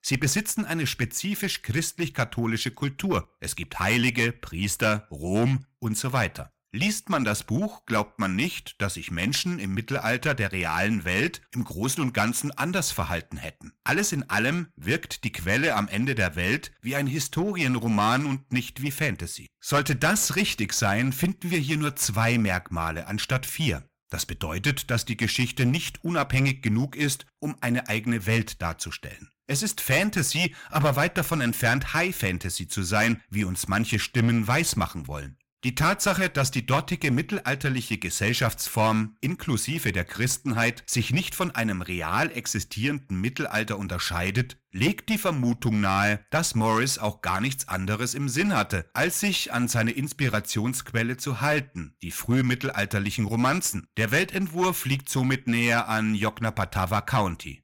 Sie besitzen eine spezifisch christlich-katholische Kultur. Es gibt Heilige, Priester, Rom und so weiter. Liest man das Buch, glaubt man nicht, dass sich Menschen im Mittelalter der realen Welt im Großen und Ganzen anders verhalten hätten. Alles in allem wirkt die Quelle am Ende der Welt wie ein Historienroman und nicht wie Fantasy. Sollte das richtig sein, finden wir hier nur zwei Merkmale anstatt vier. Das bedeutet, dass die Geschichte nicht unabhängig genug ist, um eine eigene Welt darzustellen. Es ist Fantasy, aber weit davon entfernt, High Fantasy zu sein, wie uns manche Stimmen weismachen wollen. Die Tatsache, dass die dortige mittelalterliche Gesellschaftsform inklusive der Christenheit sich nicht von einem real existierenden Mittelalter unterscheidet, legt die Vermutung nahe, dass Morris auch gar nichts anderes im Sinn hatte, als sich an seine Inspirationsquelle zu halten, die frühmittelalterlichen Romanzen. Der Weltentwurf liegt somit näher an Yoknapatawa County